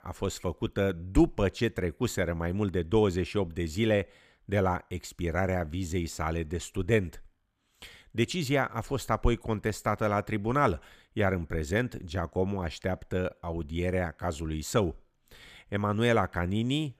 a fost făcută după ce trecuseră mai mult de 28 de zile de la expirarea vizei sale de student. Decizia a fost apoi contestată la tribunal, iar în prezent Giacomo așteaptă audierea cazului său. Emanuela Canini,